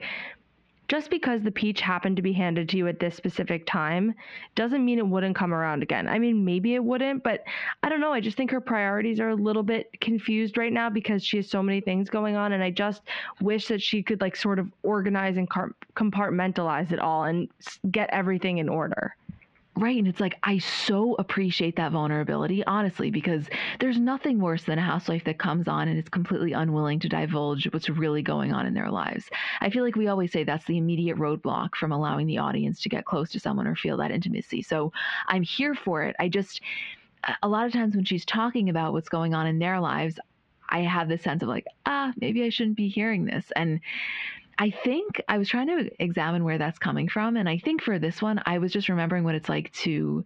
just because the peach happened to be handed to you at this specific time doesn't mean it wouldn't come around again. I mean, maybe it wouldn't, but I don't know. I just think her priorities are a little bit confused right now because she has so many things going on, and I just wish that she could like sort of organize and compartmentalize it all and get everything in order. Right. And it's like, I so appreciate that vulnerability, honestly, because there's nothing worse than a housewife that comes on and is completely unwilling to divulge what's really going on in their lives. I feel like we always say that's the immediate roadblock from allowing the audience to get close to someone or feel that intimacy. So I'm here for it. I just, a lot of times when she's talking about what's going on in their lives, I have this sense of like, ah, maybe I shouldn't be hearing this. And i think i was trying to examine where that's coming from and i think for this one i was just remembering what it's like to